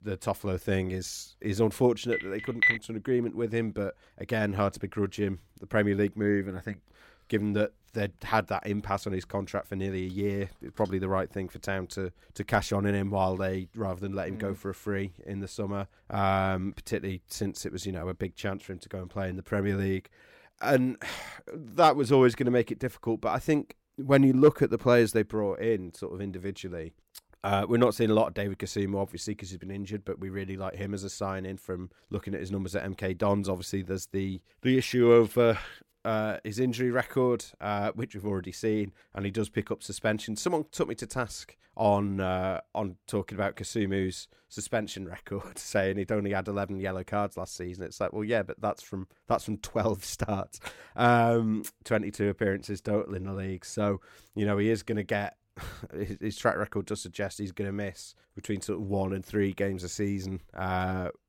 the the Toffolo thing is is unfortunate that they couldn't come to an agreement with him, but again, hard to begrudge him the Premier League move. And I think, given that they'd had that impasse on his contract for nearly a year, it's probably the right thing for Town to, to cash on in him while they rather than let him mm. go for a free in the summer, um, particularly since it was you know a big chance for him to go and play in the Premier League, and that was always going to make it difficult. But I think when you look at the players they brought in, sort of individually. Uh, we're not seeing a lot of David Kasumu, obviously, because he's been injured, but we really like him as a sign in from looking at his numbers at MK Dons. Obviously, there's the the issue of uh, uh, his injury record, uh, which we've already seen, and he does pick up suspension. Someone took me to task on uh, on talking about Kasumu's suspension record, saying he'd only had 11 yellow cards last season. It's like, well, yeah, but that's from, that's from 12 starts, um, 22 appearances total in the league. So, you know, he is going to get. His track record does suggest he's going to miss between sort of one and three games a season,